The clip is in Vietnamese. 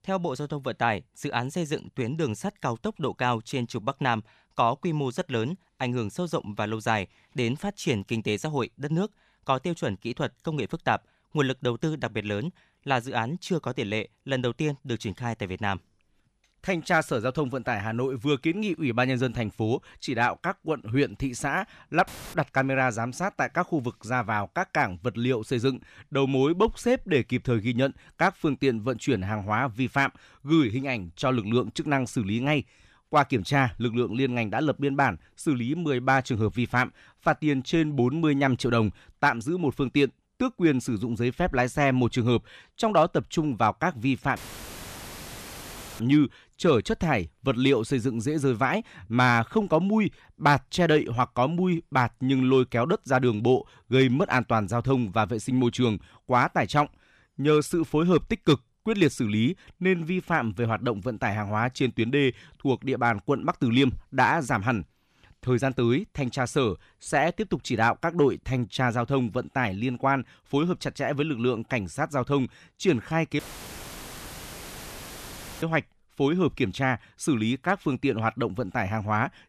theo bộ giao thông vận tải dự án xây dựng tuyến đường sắt cao tốc độ cao trên trục bắc nam có quy mô rất lớn ảnh hưởng sâu rộng và lâu dài đến phát triển kinh tế xã hội đất nước có tiêu chuẩn kỹ thuật công nghệ phức tạp nguồn lực đầu tư đặc biệt lớn là dự án chưa có tiền lệ lần đầu tiên được triển khai tại việt nam Thanh tra Sở Giao thông Vận tải Hà Nội vừa kiến nghị Ủy ban nhân dân thành phố chỉ đạo các quận huyện thị xã lắp đặt camera giám sát tại các khu vực ra vào các cảng vật liệu xây dựng, đầu mối bốc xếp để kịp thời ghi nhận các phương tiện vận chuyển hàng hóa vi phạm, gửi hình ảnh cho lực lượng chức năng xử lý ngay. Qua kiểm tra, lực lượng liên ngành đã lập biên bản xử lý 13 trường hợp vi phạm, phạt tiền trên 45 triệu đồng, tạm giữ một phương tiện tước quyền sử dụng giấy phép lái xe một trường hợp, trong đó tập trung vào các vi phạm như chở chất thải, vật liệu xây dựng dễ rơi vãi mà không có mui, bạt che đậy hoặc có mui, bạt nhưng lôi kéo đất ra đường bộ gây mất an toàn giao thông và vệ sinh môi trường, quá tải trọng. Nhờ sự phối hợp tích cực, quyết liệt xử lý nên vi phạm về hoạt động vận tải hàng hóa trên tuyến đê thuộc địa bàn quận Bắc Từ Liêm đã giảm hẳn. Thời gian tới, thanh tra sở sẽ tiếp tục chỉ đạo các đội thanh tra giao thông vận tải liên quan phối hợp chặt chẽ với lực lượng cảnh sát giao thông triển khai kế hoạch phối hợp kiểm tra, xử lý các phương tiện hoạt động vận tải hàng hóa